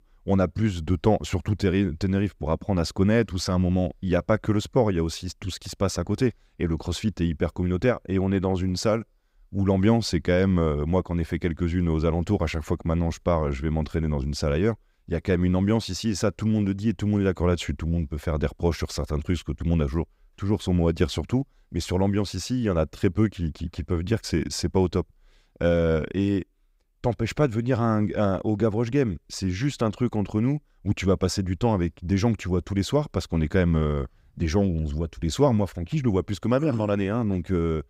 on a plus de temps, surtout Tenerife téré- pour apprendre à se connaître. Ou c'est un moment, il n'y a pas que le sport, il y a aussi tout ce qui se passe à côté. Et le CrossFit est hyper communautaire et on est dans une salle où l'ambiance est quand même euh, moi quand on ai fait quelques-unes aux alentours. À chaque fois que maintenant je pars, je vais m'entraîner dans une salle ailleurs. Il y a quand même une ambiance ici et ça tout le monde le dit et tout le monde est d'accord là-dessus. Tout le monde peut faire des reproches sur certains trucs que tout le monde a toujours, toujours son mot à dire surtout. Mais sur l'ambiance ici, il y en a très peu qui, qui, qui peuvent dire que c'est, c'est pas au top. Euh, et t'empêche pas de venir à un, à un, au Gavroche Game, c'est juste un truc entre nous où tu vas passer du temps avec des gens que tu vois tous les soirs parce qu'on est quand même euh, des gens où on se voit tous les soirs. Moi, Frankie, je le vois plus que ma mère dans l'année, hein, donc euh,